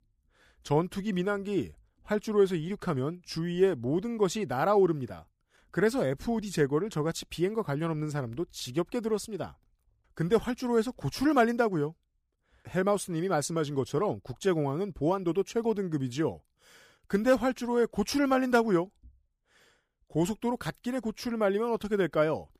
전투기 민항기, 활주로에서 이륙하면 주위에 모든 것이 날아오릅니다. 그래서 FOD 제거를 저같이 비행과 관련 없는 사람도 지겹게 들었습니다. 근데 활주로에서 고추를 말린다고요? 헬마우스님이 말씀하신 것처럼 국제공항은 보안도도 최고 등급이죠. 근데 활주로에 고추를 말린다고요 고속도로 갓길에 고추를 말리면 어떻게 될까요?